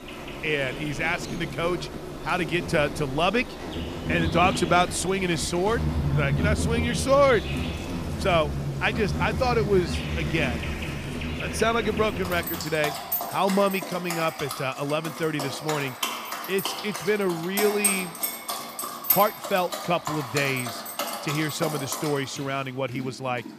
And he's asking the coach how to get to, to Lubbock and it talks about swinging his sword. He's like, you're not swinging your sword. So I just, I thought it was, again, that sounded like a broken record today. How Mummy coming up at uh, 11 30 this morning. It's It's been a really heartfelt couple of days to hear some of the stories surrounding what he was like